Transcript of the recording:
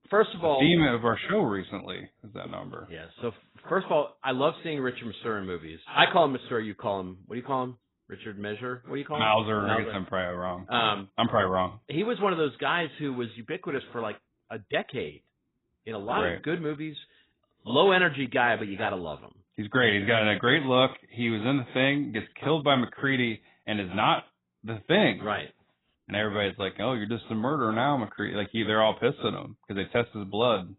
first of all, the theme of our show recently is that number. Yeah. So, f- first of all, I love seeing Richard Masur in movies. I call him masur You call him? What do you call him? Richard Measure, what do you call him? Mauser. I guess I'm probably wrong. Um, I'm probably wrong. He was one of those guys who was ubiquitous for like a decade in a lot great. of good movies. Low energy guy, but you got to love him. He's great. He's got a great look. He was in the thing, gets killed by McCready, and is not the thing. Right. And everybody's like, oh, you're just a murderer now, McCready. Like he, they're all pissing at him because they test his blood.